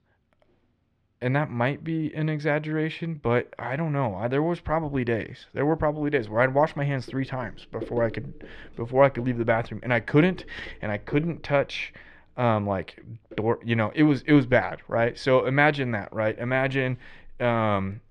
and that might be an exaggeration but i don't know I, there was probably days there were probably days where i'd wash my hands 3 times before i could before i could leave the bathroom and i couldn't and i couldn't touch um, like, door, you know, it was, it was bad. Right. So imagine that, right. Imagine um,